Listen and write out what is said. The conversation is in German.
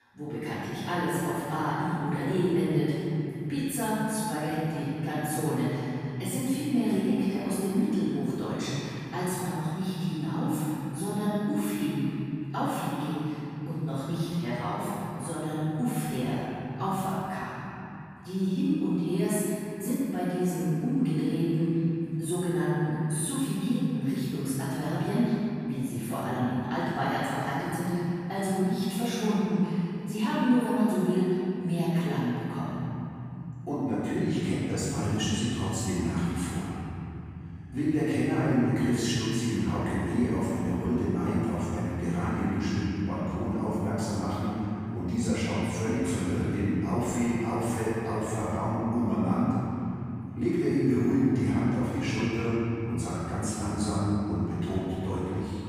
wo bekanntlich alles auf A, I oder E endet, Pizza, Spaghetti, Canzone, es sind vielmehr Relikte aus dem Mittelhochdeutschen, als man noch nicht hinauf, sondern uff hin, aufi ging und noch nicht herauf, sondern uff her, aufer kam. Die Hin und Hers sind bei diesen umgedrehten, sogenannten suffigierten Richtungsadverbien, wie sie vor allem in Altbayern verbreitet sind, also nicht verschwunden, sie haben nur, wenn man so will, mehr Klang bekommen. Und natürlich kennt das Bayerische sie trotzdem nach wie vor. Will der Kenner einen begriffsstutzigen Haukeweh auf eine holde Maid auf einem geraniengeschmückten Balkon aufmerksam machen, und dieser schaut völlig verwirrt im Aufe, Aufe, Aufa Raum legt er ihm beruhigend die Hand auf die Schulter, und sagt ganz langsam und betont deutlich: